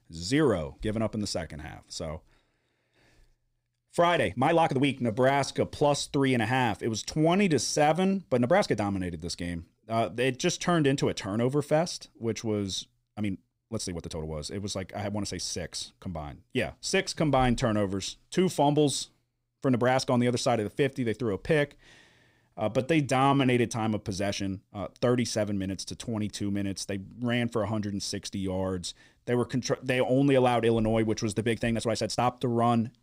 zero given up in the second half. So. Friday, my lock of the week, Nebraska plus three and a half. It was 20 to seven, but Nebraska dominated this game. Uh, it just turned into a turnover fest, which was, I mean, let's see what the total was. It was like, I want to say six combined. Yeah, six combined turnovers, two fumbles for Nebraska on the other side of the 50. They threw a pick. Uh, but they dominated time of possession, uh, 37 minutes to 22 minutes. They ran for 160 yards. They were contr- They only allowed Illinois, which was the big thing. That's what I said. Stop the run